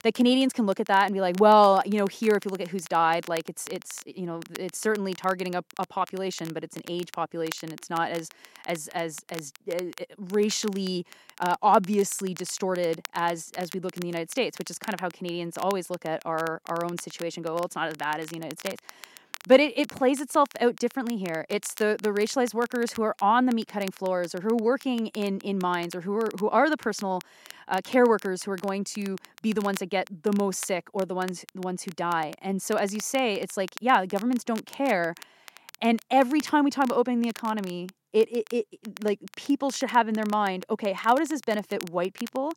that Canadians can look at that and be like well you know here if you look at who's died like it's it's you know it's certainly targeting a, a population but it's an age population it's not as as as as, as racially uh, obviously distorted as as we look in the United States which is kind of how Canadians always look at our our own situation go well it's not as bad as the United States but it, it plays itself out differently here it's the, the racialized workers who are on the meat cutting floors or who are working in, in mines or who are, who are the personal uh, care workers who are going to be the ones that get the most sick or the ones the ones who die and so as you say it's like yeah governments don't care and every time we talk about opening the economy it it, it like people should have in their mind okay how does this benefit white people